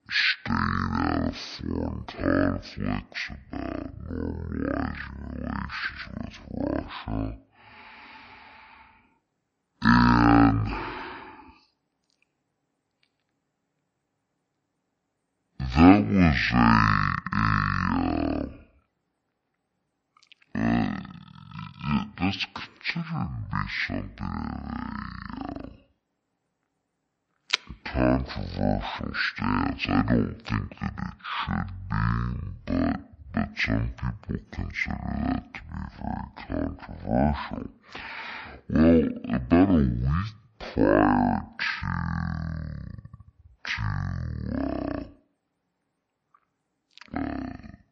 staying out of foreign conflicts about normalizing relations with russia and that was a a uh, uh it, that's considered to be something of a uh, controversial stance i don't think that it should be but but some people consider that to be very controversial well about a week prior to to uh